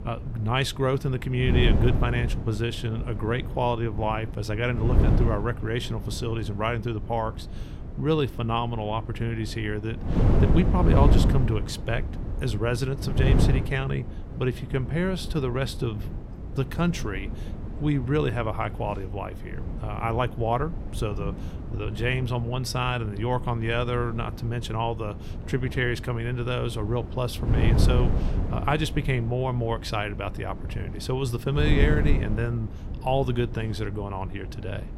Uh, nice growth in the community, a good financial position, a great quality of life. As I got into looking through our recreational facilities and riding through the parks, really phenomenal opportunities here that, that we probably all just come to expect as residents of James City County. But if you compare us to the rest of the country, we really have a high quality of life here uh, i like water so the right. the james on one side and the york on the other not to mention all the tributaries coming into those are real plus for me and so uh, i just became more and more excited about the opportunity so it was the familiarity and then all the good things that are going on here today